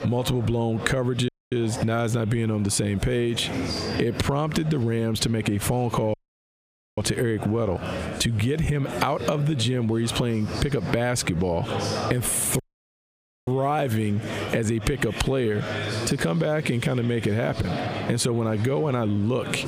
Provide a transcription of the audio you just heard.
Multiple blown coverages. Guys not being on the same page. It prompted the Rams to make a phone call to Eric Weddle to get him out of the gym where he's playing pickup basketball and thriving as a pickup player to come back and kind of make it happen. And so when I go and I look